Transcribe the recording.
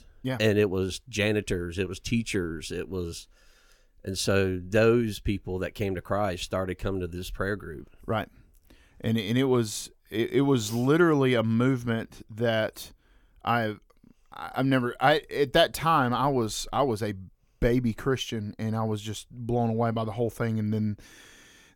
Yeah. And it was janitors, it was teachers, it was and so those people that came to Christ started coming to this prayer group. Right. And and it was it, it was literally a movement that I I've, I've never I at that time I was I was a baby Christian and I was just blown away by the whole thing and then